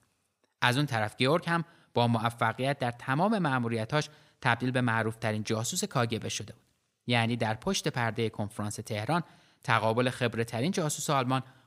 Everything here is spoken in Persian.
از اون طرف گیورگ هم با موفقیت در تمام ماموریت‌هاش تبدیل به معروف ترین جاسوس کاگبه شده بود. یعنی در پشت پرده کنفرانس تهران تقابل خبره ترین جاسوس آلمان